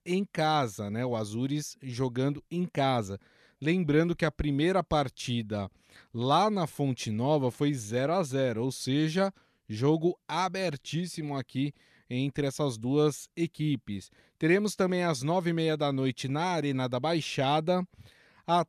em casa, né? O Azures jogando em casa. Lembrando que a primeira partida lá na Fonte Nova foi 0 a 0, ou seja, jogo abertíssimo aqui entre essas duas equipes. Teremos também às 9h30 da noite na Arena da Baixada,